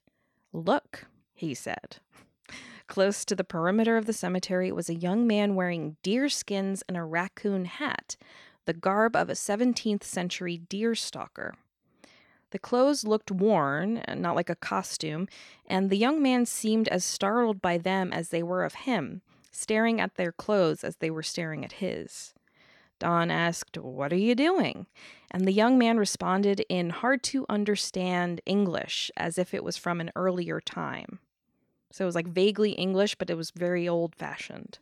Look, he said. Close to the perimeter of the cemetery was a young man wearing deer skins and a raccoon hat, the garb of a 17th century deer stalker. The clothes looked worn, not like a costume, and the young man seemed as startled by them as they were of him, staring at their clothes as they were staring at his. Don asked, What are you doing? And the young man responded in hard to understand English, as if it was from an earlier time. So it was like vaguely English, but it was very old-fashioned,